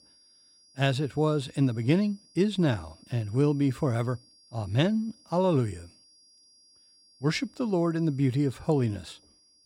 as it was in the beginning, is now, and will be forever. Amen. Alleluia. Worship the Lord in the beauty of holiness.